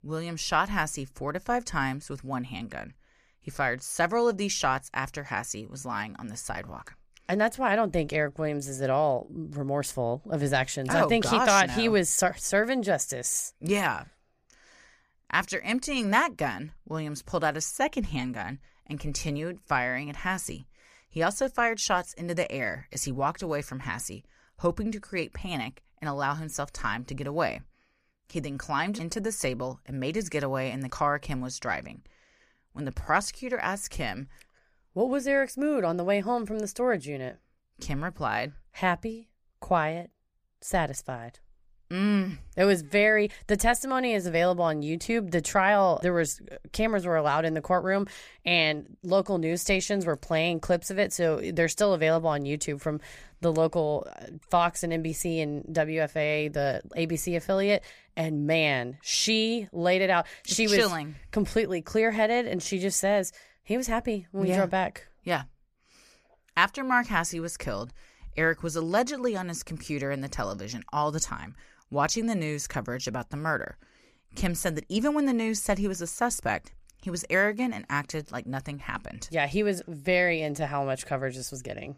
Williams shot Hassey four to five times with one handgun. He fired several of these shots after Hassey was lying on the sidewalk. And that's why I don't think Eric Williams is at all remorseful of his actions. Oh, I think gosh, he thought no. he was ser- serving justice. Yeah. After emptying that gun, Williams pulled out a second handgun. And continued firing at Hassie. He also fired shots into the air as he walked away from Hassie, hoping to create panic and allow himself time to get away. He then climbed into the sable and made his getaway in the car Kim was driving. When the prosecutor asked Kim, "What was Eric's mood on the way home from the storage unit?" Kim replied, "Happy, quiet, satisfied." Mm. It was very, the testimony is available on YouTube. The trial, there was, cameras were allowed in the courtroom and local news stations were playing clips of it. So they're still available on YouTube from the local Fox and NBC and WFA, the ABC affiliate. And man, she laid it out. She it's was chilling. completely clear headed. And she just says he was happy when yeah. we drove back. Yeah. After Mark Hasse was killed, Eric was allegedly on his computer and the television all the time. Watching the news coverage about the murder, Kim said that even when the news said he was a suspect, he was arrogant and acted like nothing happened. Yeah, he was very into how much coverage this was getting.